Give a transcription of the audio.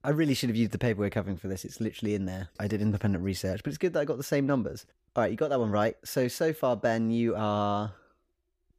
I really should have used the paperwork covering for this. It's literally in there. I did independent research, but it's good that I got the same numbers. All right, you got that one right. So so far Ben, you